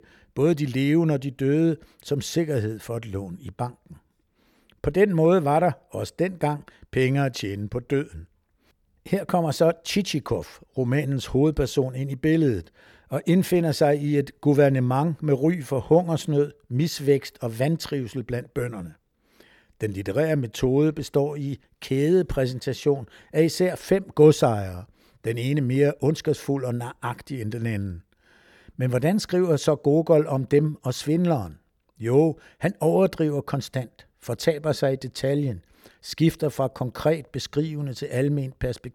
både de levende og de døde, som sikkerhed for et lån i banken på den måde var der også dengang penge at tjene på døden. Her kommer så Chichikov, romanens hovedperson, ind i billedet og indfinder sig i et guvernement med ry for hungersnød, misvækst og vandtrivsel blandt bønderne. Den litterære metode består i kædepræsentation af især fem godsejere, den ene mere ondskabsfuld og nøjagtig end den anden. Men hvordan skriver så Gogol om dem og svindleren? Jo, han overdriver konstant fortaber sig i detaljen, skifter fra konkret beskrivende til almen